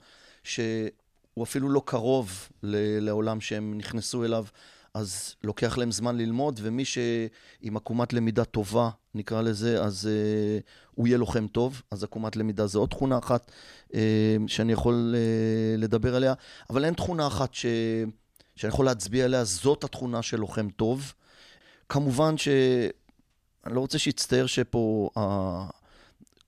שהוא אפילו לא קרוב ל- לעולם שהם נכנסו אליו. אז לוקח להם זמן ללמוד, ומי שעם עקומת למידה טובה, נקרא לזה, אז uh, הוא יהיה לוחם טוב. אז עקומת למידה זה עוד תכונה אחת uh, שאני יכול uh, לדבר עליה, אבל אין תכונה אחת ש... שאני יכול להצביע עליה, זאת התכונה של לוחם טוב. כמובן ש... אני לא רוצה שיצטער שפה uh,